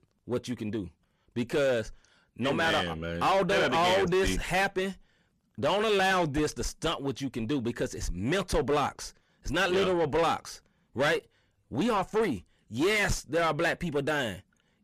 what you can do. Because no Amen, matter, man. although all this happened, don't allow this to stunt what you can do because it's mental blocks. It's not literal yeah. blocks, right? We are free. Yes, there are black people dying.